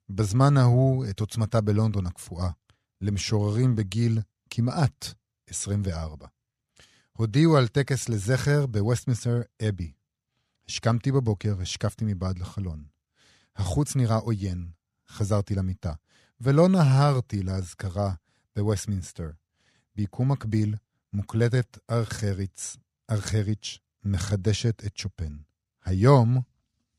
בזמן ההוא את עוצמתה בלונדון הקפואה, למשוררים בגיל כמעט 24. הודיעו על טקס לזכר בווסטמינסטר אבי. השכמתי בבוקר, השקפתי מבעד לחלון. החוץ נראה עוין. חזרתי למיטה. ולא נהרתי לאזכרה בווסטמינסטר. ביקום מקביל, מוקלטת ארחריץ' מחדשת את שופן. היום